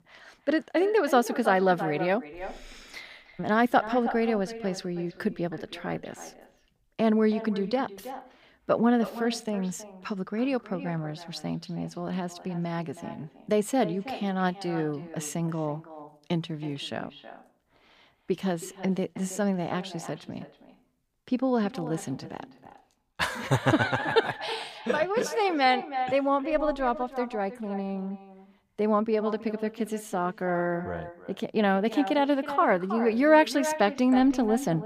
But it, I think that was also because I love radio. And I thought public radio was a place where you could be able to try this and where you can do depth. But one of the first things public radio programmers were saying to me is well, it has to be a magazine. They said you cannot do a single interview show because, and they, this is something they actually said to me people will have to listen to that. By which they meant they won't be able to drop off their dry cleaning. They won't be able to pick up their kids soccer. Right. They can't you know, they can't get out of the car. You you're actually expecting them to listen.